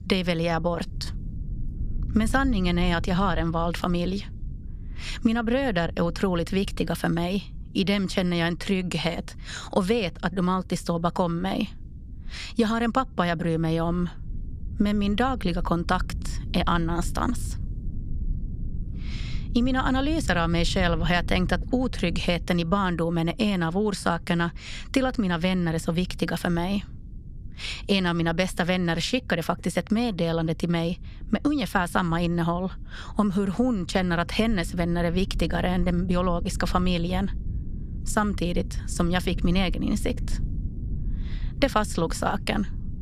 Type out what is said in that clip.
De väljer jag bort. Men sanningen är att jag har en vald familj. Mina bröder är otroligt viktiga för mig. I dem känner jag en trygghet och vet att de alltid står bakom mig. Jag har en pappa jag bryr mig om, men min dagliga kontakt är annanstans. I mina analyser av mig själv har jag tänkt att otryggheten i barndomen är en av orsakerna till att mina vänner är så viktiga för mig. En av mina bästa vänner skickade faktiskt ett meddelande till mig med ungefär samma innehåll om hur hon känner att hennes vänner är viktigare än den biologiska familjen samtidigt som jag fick min egen insikt. Det fastslog saken